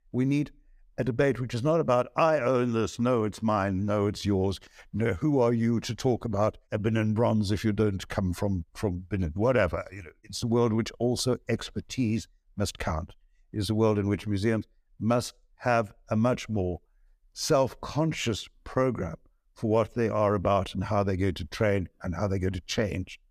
We need a debate which is not about, I own this, no, it's mine, no, it's yours, no, who are you to talk about a Benin bronze if you don't come from Benin, from whatever. You know, it's a world which also expertise must count, it's a world in which museums must have a much more self conscious program for what they are about and how they're going to train and how they're going to change.